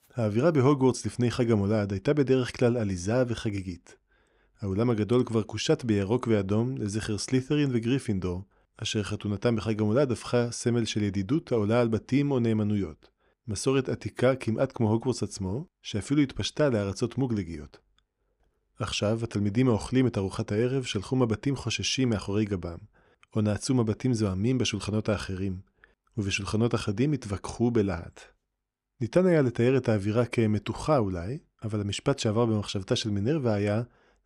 משהו. האווירה בהוגוורטס לפני חג המולד הייתה בדרך כלל עליזה וחגיגית. העולם הגדול כבר קושט בירוק ואדום לזכר סלית'רין וגריפינדור, אשר חתונתם בחג המולד הפכה סמל של ידידות העולה על בתים או נאמנויות. מסורת עתיקה כמעט כמו הוגוורטס עצמו, שאפילו התפשטה לארצות מוגלגיות. עכשיו התלמידים האוכלים את ארוחת הערב שלחו מבטים חוששים מאחורי גבם, או נעצו מבטים זועמים בשולחנות האחרים, ובשולחנות אחדים התווכחו בלהט. ניתן היה לתאר את האווירה כמתוחה אולי, אבל המשפט שעבר במחשבתה של מנרבה היה